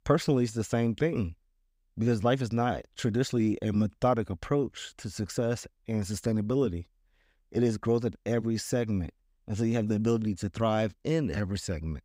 Personally it's the same thing. Because life is not traditionally a methodic approach to success and sustainability. It is growth in every segment. And so you have the ability to thrive in every segment.